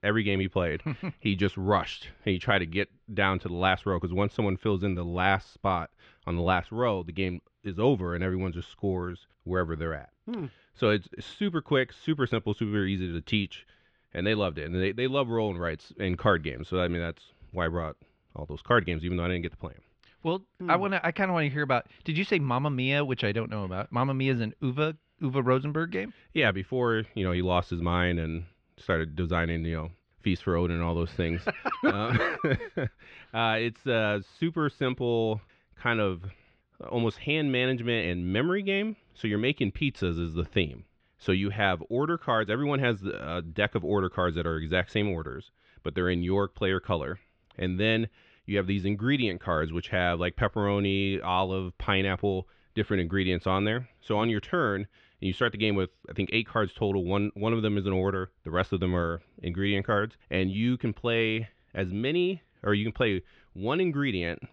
every game he played. he just rushed. and He tried to get down to the last row because once someone fills in the last spot on the last row, the game is over and everyone just scores wherever they're at. Hmm. So it's super quick, super simple, super easy to teach and they loved it and they, they love rolling and rights and card games so i mean that's why i brought all those card games even though i didn't get to play them well i want to i kind of want to hear about did you say mama mia which i don't know about mama mia is an uva uva rosenberg game yeah before you know he lost his mind and started designing you know feast for odin and all those things uh, uh, it's a super simple kind of almost hand management and memory game so you're making pizzas is the theme so you have order cards everyone has a deck of order cards that are exact same orders but they're in your player color and then you have these ingredient cards which have like pepperoni olive pineapple different ingredients on there so on your turn and you start the game with i think eight cards total one one of them is an order the rest of them are ingredient cards and you can play as many or you can play one ingredient,